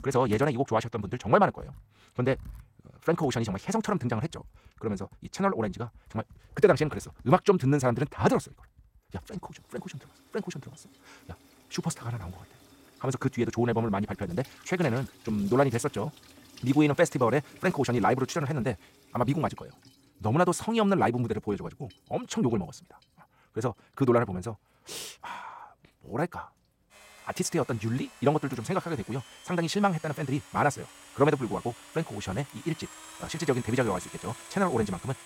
그래서 예전에 이곡 좋아하셨던 분들 정말 많을 거예요. 근데 프랭크 오션이 정말 혜성처럼 등장을 했죠. 그러면서 이 채널 오렌지가 정말 그때 당시에는 그랬어. 음악 좀 듣는 사람들은 다 들었어요. 이거를. 야 프랭크 오션, 프랭크 오션 들어봤어? 프랭크 오션 들어봤어? 야 슈퍼스타가 하나 나온 것 같아. 하면서 그 뒤에도 좋은 앨범을 많이 발표했는데, 최근에는 좀 논란이 됐었죠. 미국에 있는 페스티벌에 프랭크 오션이 라이브로 출연을 했는데, 아마 미국 맞을 거예요. 너무나도 성의 없는 라이브 무대를 보여줘가지고 엄청 욕을 먹었습니다. 그래서 그 논란을 보면서, 아, 뭐랄까. 아티스트의 어떤 윤리? 이런 것들도 좀 생각하게 됐고요. 상당히 실망했다는 팬들이 많았어요. 그럼에도 불구하고, 프랭크 오션의 이일집 실제적인 데뷔작이라고 할수 있겠죠. 채널 오렌지만큼은